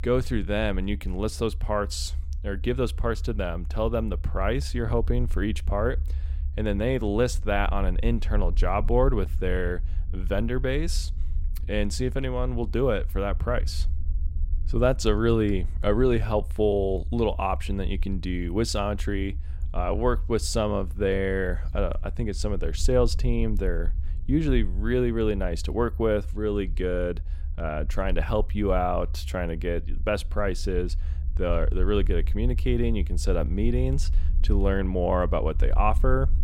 go through them and you can list those parts or give those parts to them. Tell them the price you're hoping for each part, and then they list that on an internal job board with their vendor base, and see if anyone will do it for that price. So that's a really a really helpful little option that you can do with Santri. I uh, worked with some of their, uh, I think it's some of their sales team. They're usually really really nice to work with. Really good, uh, trying to help you out, trying to get the best prices. They're, they're really good at communicating you can set up meetings to learn more about what they offer